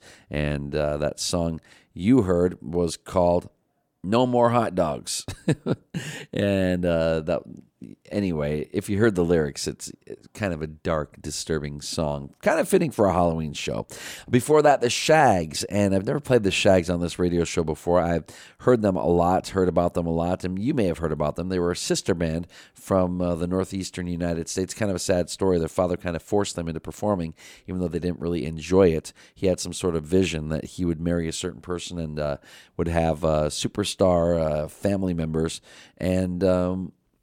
and uh, that song you heard was called no more hot dogs and uh, that Anyway, if you heard the lyrics, it's kind of a dark, disturbing song. Kind of fitting for a Halloween show. Before that, the Shags. And I've never played the Shags on this radio show before. I've heard them a lot, heard about them a lot. And you may have heard about them. They were a sister band from uh, the Northeastern United States. Kind of a sad story. Their father kind of forced them into performing, even though they didn't really enjoy it. He had some sort of vision that he would marry a certain person and uh, would have uh, superstar uh, family members. And. Um,